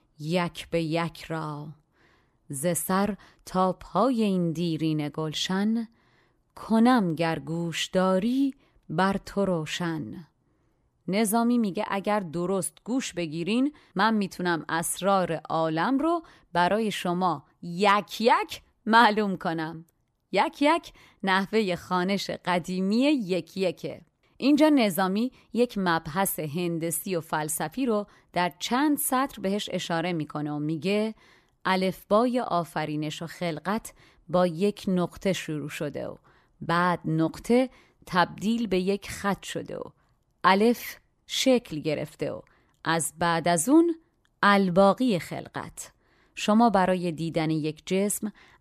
یک به یک را ز سر تا پای این دیرین گلشن کنم گرگوش داری بر تو روشن نظامی میگه اگر درست گوش بگیرین من میتونم اسرار عالم رو برای شما یک یک معلوم کنم یک یک نحوه خانش قدیمی یک یک اینجا نظامی یک مبحث هندسی و فلسفی رو در چند سطر بهش اشاره میکنه و میگه الفبای آفرینش و خلقت با یک نقطه شروع شده و بعد نقطه تبدیل به یک خط شده و الف شکل گرفته و از بعد از اون الباقی خلقت شما برای دیدن یک جسم